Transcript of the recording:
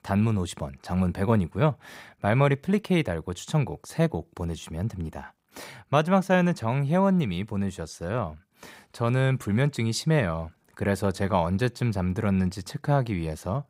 단문 50원, 장문 100원이고요. 말머리 플리케이 달고 추천곡 3곡 보내주시면 됩니다. 마지막 사연은 정혜원님이 보내주셨어요. 저는 불면증이 심해요. 그래서 제가 언제쯤 잠들었는지 체크하기 위해서